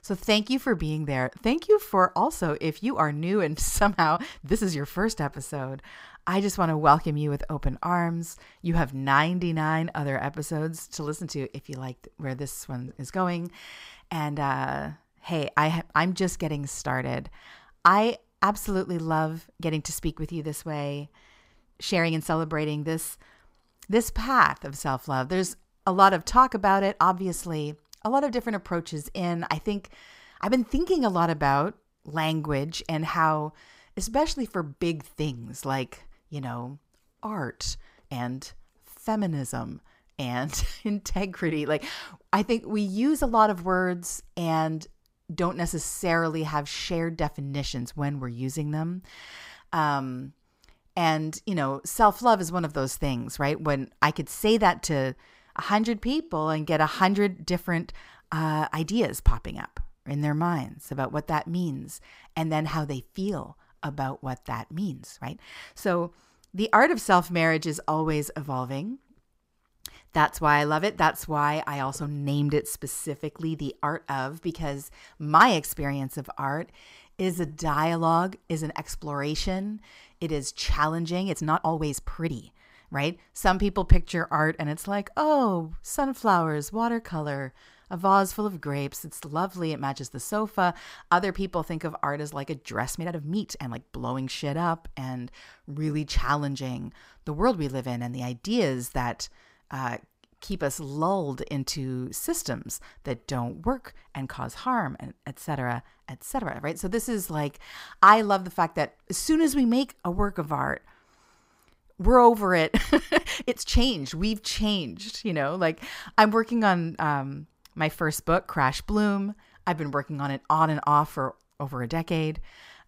So, thank you for being there. Thank you for also, if you are new and somehow this is your first episode, I just want to welcome you with open arms. You have 99 other episodes to listen to if you like where this one is going. And, uh, hey I, i'm just getting started i absolutely love getting to speak with you this way sharing and celebrating this, this path of self-love there's a lot of talk about it obviously a lot of different approaches in i think i've been thinking a lot about language and how especially for big things like you know art and feminism and integrity. like I think we use a lot of words and don't necessarily have shared definitions when we're using them. Um, and you know, self-love is one of those things, right? When I could say that to a hundred people and get a hundred different uh, ideas popping up in their minds about what that means, and then how they feel about what that means, right? So the art of self-marriage is always evolving that's why i love it that's why i also named it specifically the art of because my experience of art is a dialogue is an exploration it is challenging it's not always pretty right some people picture art and it's like oh sunflowers watercolor a vase full of grapes it's lovely it matches the sofa other people think of art as like a dress made out of meat and like blowing shit up and really challenging the world we live in and the ideas that uh, keep us lulled into systems that don't work and cause harm and etc cetera, etc cetera, right so this is like i love the fact that as soon as we make a work of art we're over it. it's changed. We've changed, you know. Like I'm working on um my first book, Crash Bloom. I've been working on it on and off for over a decade.